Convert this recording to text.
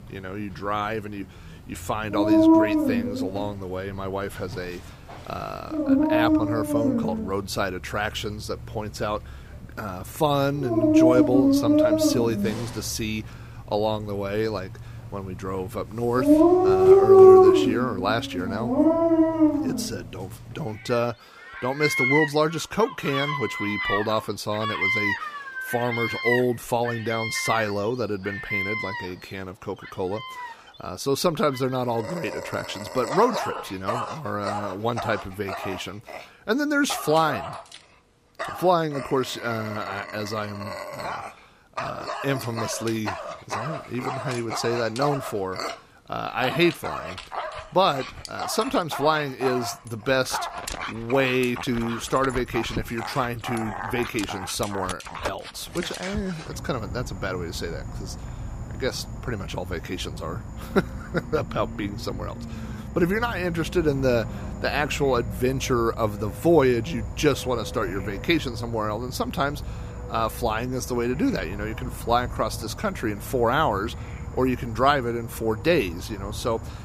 you know you drive and you you find all these great things along the way. My wife has a uh, an app on her phone called Roadside Attractions that points out uh, fun and enjoyable and sometimes silly things to see along the way, like when we drove up north uh, earlier this year or last year now it said don't don't uh, don't miss the world's largest Coke can, which we pulled off and saw, and it was a farmer's old falling-down silo that had been painted like a can of coca-cola. Uh, so sometimes they're not all great attractions, but road trips, you know, are uh, one type of vacation. and then there's flying. flying, of course, uh, as i am uh, uh, infamously, is that even how you would say that known for. Uh, i hate flying. but uh, sometimes flying is the best way to start a vacation if you're trying to vacation somewhere. Else, which I—that's eh, kind of—that's a, a bad way to say that, because I guess pretty much all vacations are about being somewhere else. But if you're not interested in the the actual adventure of the voyage, you just want to start your vacation somewhere else, and sometimes uh, flying is the way to do that. You know, you can fly across this country in four hours. Or you can drive it in four days, you know. So